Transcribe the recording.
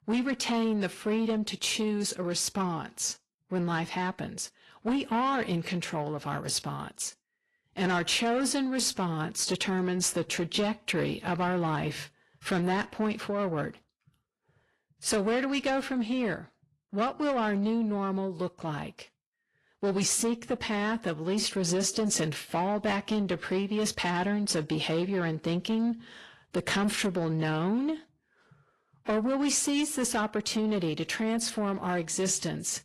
We retain the freedom to choose a response when life happens. We are in control of our response, and our chosen response determines the trajectory of our life from that point forward. So, where do we go from here? What will our new normal look like? Will we seek the path of least resistance and fall back into previous patterns of behavior and thinking, the comfortable known? Or will we seize this opportunity to transform our existence